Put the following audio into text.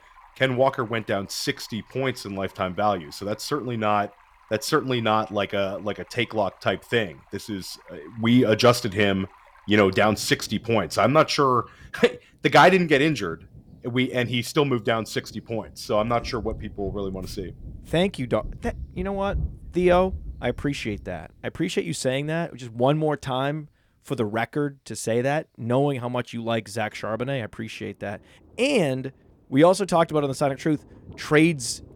Ken Walker went down 60 points in lifetime value, so that's certainly not that's certainly not like a like a take lock type thing. This is uh, we adjusted him, you know, down 60 points. I'm not sure the guy didn't get injured. And we and he still moved down 60 points, so I'm not sure what people really want to see. Thank you, Doc. Th- you know what, Theo. I appreciate that. I appreciate you saying that. Just one more time for the record to say that, knowing how much you like Zach Charbonnet. I appreciate that. And we also talked about on the Sonic Truth trades